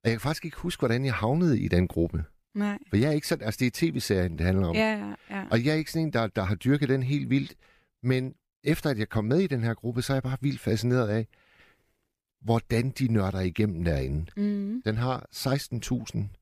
Og jeg kan faktisk ikke huske, hvordan jeg havnede i den gruppe. Nej. For jeg er ikke sådan, altså det er tv-serie, det handler om. Ja, ja. Og jeg er ikke sådan en, der, der har dyrket den helt vildt. Men efter at jeg kom med i den her gruppe, så er jeg bare vildt fascineret af, hvordan de nørder igennem derinde. Mm. Den har